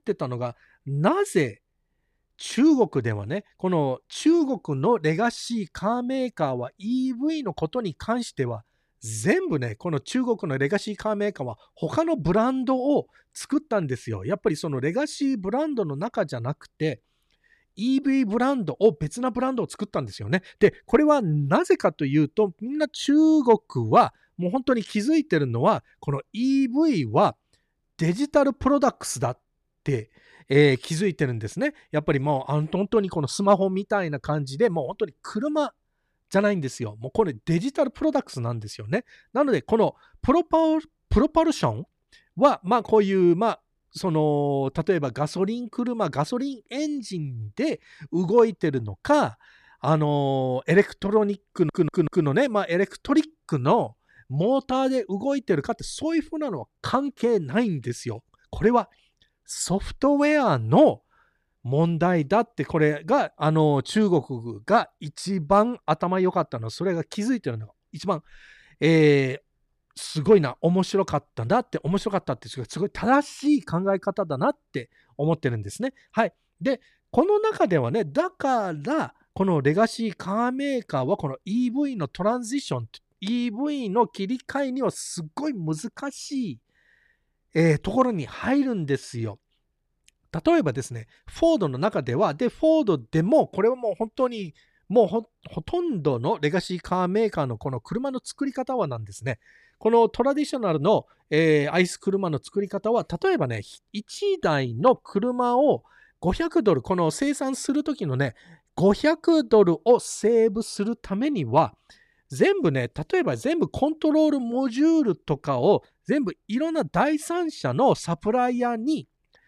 てたのが、なぜ中国ではね、この中国のレガシーカーメーカーは EV のことに関しては、全部ね、この中国のレガシーカーメーカーは他のブランドを作ったんですよ。やっぱりそのレガシーブランドの中じゃなくて、EV ブランドを別なブランドを作ったんですよね。で、これはなぜかというと、みんな中国はもう本当に気づいてるのは、この EV は、デジタルプロダックスだって、えー、気づいてるんですね。やっぱりもう本当にこのスマホみたいな感じでもう本当に車じゃないんですよ。もうこれデジタルプロダックスなんですよね。なのでこのプロパ,ープロパルションは、まあ、こういう、まあ、その例えばガソリン車ガソリンエンジンで動いてるのかあのエレクトロニックのね、まあ、エレクトリックのモーターで動いてるかってそういうふうなのは関係ないんですよ。これはソフトウェアの問題だって、これがあの中国が一番頭良かったの、それが気づいてるのが一番えーすごいな、面白かったんだって、面白かったって、すごい正しい考え方だなって思ってるんですね。で、この中ではね、だからこのレガシーカーメーカーはこの EV のトランジション、EV の切り替えにはすごい難しい。えー、ところに入るんですよ例えばですね、フォードの中では、で、フォードでも、これはもう本当に、もうほ,ほとんどのレガシーカーメーカーのこの車の作り方はなんですね、このトラディショナルの、えー、アイス車の作り方は、例えばね、1台の車を500ドル、この生産する時のね、500ドルをセーブするためには、全部ね、例えば全部コントロールモジュールとかを。全部いろんな第三者のサプライヤーに